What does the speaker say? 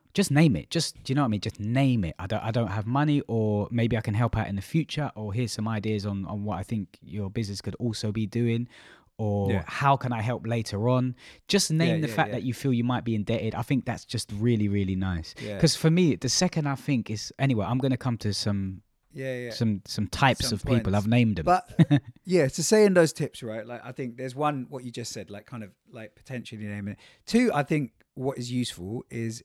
just name it just do you know what i mean just name it i don't i don't have money or maybe i can help out in the future or here's some ideas on, on what i think your business could also be doing or yeah. how can i help later on just name yeah, the yeah, fact yeah. that you feel you might be indebted i think that's just really really nice because yeah. for me the second i think is anyway i'm going to come to some yeah, yeah, some some types some of points. people I've named them. But yeah, to say in those tips, right? Like I think there's one. What you just said, like kind of like potentially naming it. Two, I think what is useful is